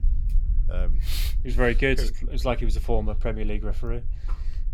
Um, he was very good. It, it was like he was a former Premier League